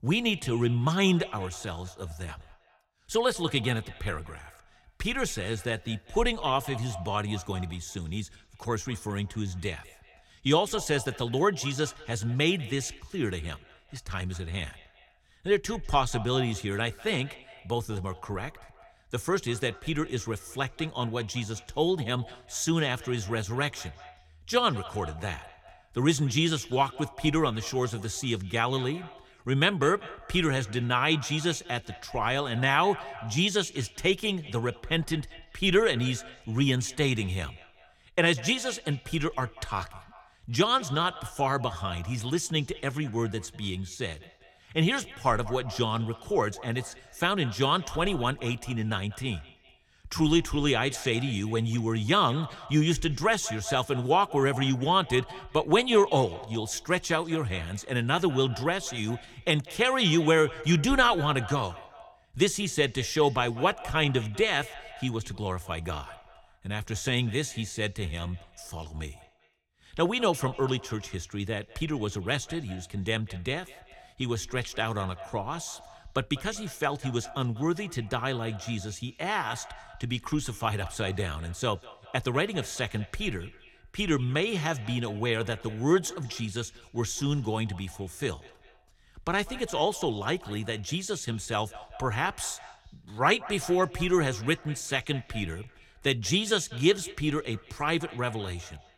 We need to remind ourselves of them. So let's look again at the paragraph. Peter says that the putting off of his body is going to be soon. He's, of course, referring to his death. He also says that the Lord Jesus has made this clear to him. His time is at hand. And there are two possibilities here, and I think both of them are correct. The first is that Peter is reflecting on what Jesus told him soon after his resurrection. John recorded that the reason jesus walked with peter on the shores of the sea of galilee remember peter has denied jesus at the trial and now jesus is taking the repentant peter and he's reinstating him and as jesus and peter are talking john's not far behind he's listening to every word that's being said and here's part of what john records and it's found in john 21 18 and 19 Truly, truly, I'd say to you, when you were young, you used to dress yourself and walk wherever you wanted, but when you're old, you'll stretch out your hands, and another will dress you and carry you where you do not want to go. This he said to show by what kind of death he was to glorify God. And after saying this, he said to him, Follow me. Now we know from early church history that Peter was arrested, he was condemned to death, he was stretched out on a cross. But because he felt he was unworthy to die like Jesus, he asked to be crucified upside down. And so, at the writing of 2 Peter, Peter may have been aware that the words of Jesus were soon going to be fulfilled. But I think it's also likely that Jesus himself, perhaps right before Peter has written 2 Peter, that Jesus gives Peter a private revelation.